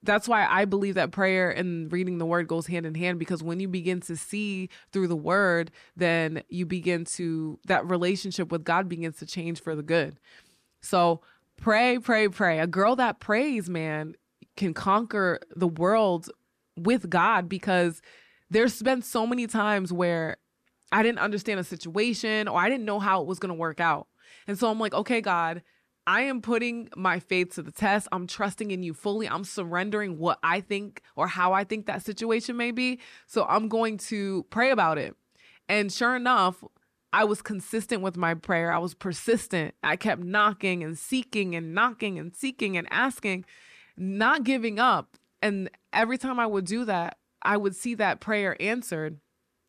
that's why I believe that prayer and reading the word goes hand in hand because when you begin to see through the word, then you begin to, that relationship with God begins to change for the good. So, pray, pray, pray. A girl that prays, man, can conquer the world with God because there's been so many times where I didn't understand a situation or I didn't know how it was going to work out. And so I'm like, okay, God, I am putting my faith to the test. I'm trusting in you fully. I'm surrendering what I think or how I think that situation may be. So I'm going to pray about it. And sure enough, I was consistent with my prayer. I was persistent. I kept knocking and seeking and knocking and seeking and asking, not giving up. And every time I would do that, I would see that prayer answered